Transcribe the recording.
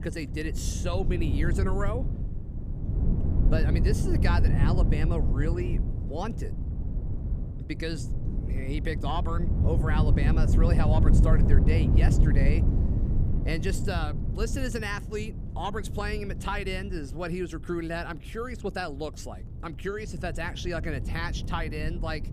they did it so many years in a row. But I mean, this is a guy that Alabama really wanted because he picked Auburn over Alabama. That's really how Auburn started their day yesterday. And just uh, listed as an athlete, Auburn's playing him at tight end, is what he was recruited at. I'm curious what that looks like. I'm curious if that's actually like an attached tight end, like,